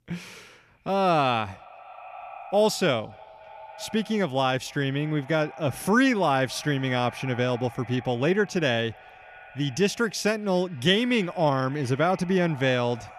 uh, also speaking of live streaming we've got a free live streaming option available for people later today the district sentinel gaming arm is about to be unveiled